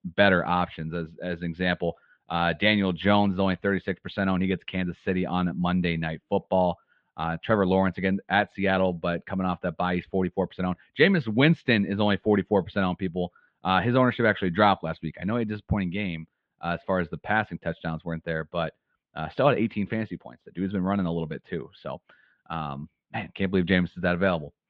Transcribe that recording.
better options. As, as an example, uh, Daniel Jones is only 36% owned. He gets Kansas City on Monday night football. Uh, Trevor Lawrence again at Seattle, but coming off that bye, he's forty four percent on. Jameis Winston is only forty four percent on people. Uh, his ownership actually dropped last week. I know a disappointing game uh, as far as the passing touchdowns weren't there, but uh, still had eighteen fantasy points. The dude's been running a little bit too. So, um, man, can't believe Jameis is that available.